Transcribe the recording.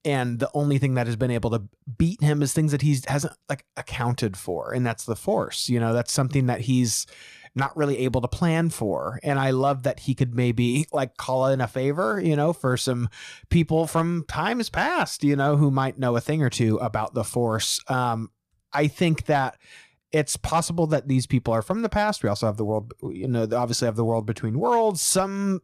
And the only thing that has been able to beat him is things that he hasn't like accounted for. And that's the Force, you know? That's something that he's not really able to plan for and i love that he could maybe like call in a favor you know for some people from times past you know who might know a thing or two about the force um, i think that it's possible that these people are from the past we also have the world you know they obviously have the world between worlds some